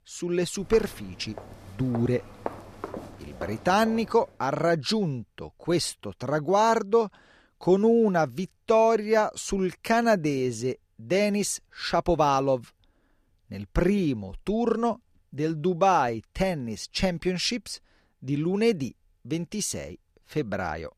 sulle superfici dure. Il britannico ha raggiunto questo traguardo con una vittoria sul canadese Denis Shapovalov, nel primo turno del Dubai Tennis Championships di lunedì 26 febbraio